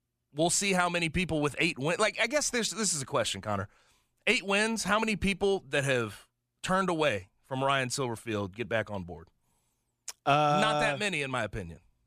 we'll see how many people with eight wins, like, I guess there's, this is a question, Connor, eight wins. How many people that have turned away from Ryan Silverfield get back on board? Uh, not that many, in my opinion.